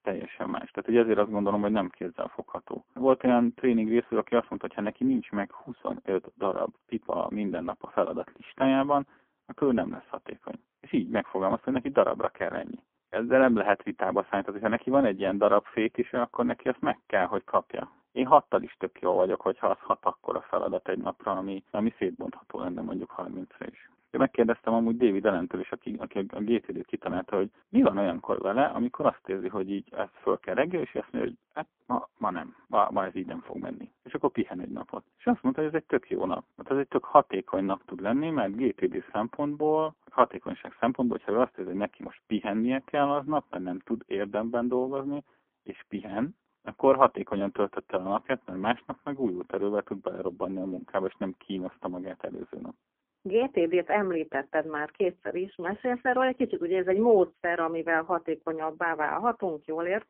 teljesen más. Tehát ezért azt gondolom, hogy nem kézzel fogható. Volt olyan tréning aki azt mondta, hogy ha neki nincs meg 25 darab pipa minden nap a feladat listájában, akkor ő nem lesz hatékony. És így megfogalmazta, hogy neki darabra kell ennyi. Ezzel nem lehet vitába szállni. hogy ha neki van egy ilyen darab fét is, akkor neki azt meg kell, hogy kapja. Én hattal is tök jó vagyok, hogyha az hat akkor a feladat egy napra, ami, ami szétbontható lenne mondjuk 30-ra is megkérdeztem amúgy David Elentől is, aki, aki, a GTD-t kitalálta, hogy mi van olyankor vele, amikor azt érzi, hogy így ez föl kell reggel, és azt mondja, hogy hát ma, ma nem, ma, ma, ez így nem fog menni. És akkor pihen egy napot. És azt mondta, hogy ez egy tök jó nap. mert hát ez egy tök hatékony nap tud lenni, mert GTD szempontból, a hatékonyság szempontból, hogyha ő azt érzi, hogy neki most pihennie kell az nap, mert nem tud érdemben dolgozni, és pihen, akkor hatékonyan töltötte el a napját, mert másnap meg új uterővel tud belerobbanni a munkába, és nem kínozta magát előző nap. GTD-t említetted már kétszer is, mesélsz erről egy kicsit, ugye ez egy módszer, amivel hatékonyabbá válhatunk, jól